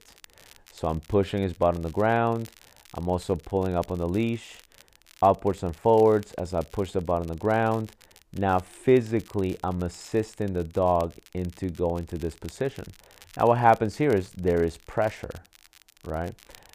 So I'm pushing his butt on the ground. I'm also pulling up on the leash, upwards and forwards as I push the butt on the ground now physically i'm assisting the dog into going to this position now what happens here is there is pressure right